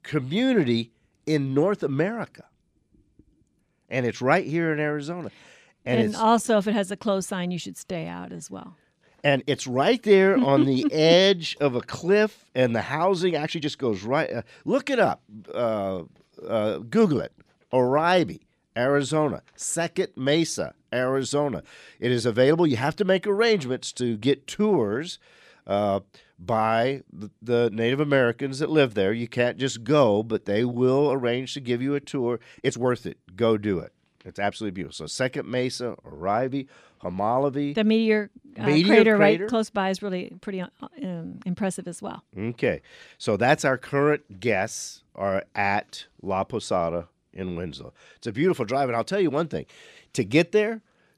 community in North America, and it's right here in Arizona. And, and also, if it has a closed sign, you should stay out as well. And it's right there on the edge of a cliff, and the housing actually just goes right. Uh, look it up. Uh, uh, Google it. Oribe, Arizona. Second Mesa, Arizona. It is available. You have to make arrangements to get tours uh, by the, the Native Americans that live there. You can't just go, but they will arrange to give you a tour. It's worth it. Go do it. It's absolutely beautiful. So, Second Mesa, Oribe. Homology. The meteor, uh, meteor crater, crater right crater. close by is really pretty um, impressive as well. Okay, so that's our current guests are at La Posada in Winslow. It's a beautiful drive, and I'll tell you one thing to get there,